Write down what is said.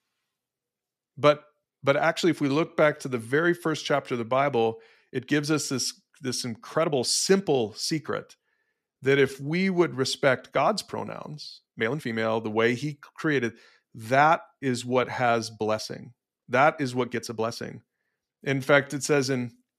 But but actually, if we look back to the very first chapter of the Bible, it gives us this, this incredible simple secret that if we would respect God's pronouns, male and female, the way He created, that is what has blessing that is what gets a blessing in fact it says in